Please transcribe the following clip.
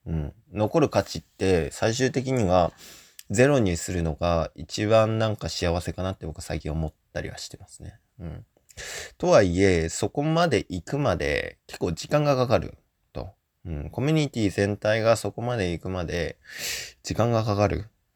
残る価値って、最終的にはゼロにするのが一番なんか幸せかなって僕最近思ったりはしてますね。うん。とはいえ、そこまで行くまで結構時間がかかる。うん、コミュニティ全体がそこまで行くまで時間がかかる